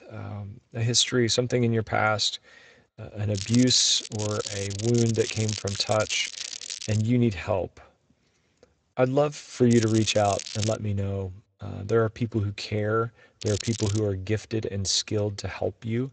um, a history, something in your past, uh, an abuse or a wound that came from touch, and you need help, I'd love for you to reach out and let me know. Uh, there are people who care, there are people who are gifted and skilled to help you.